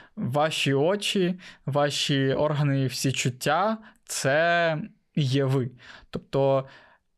ваші очі, ваші органи і всі чуття це є ви. Тобто.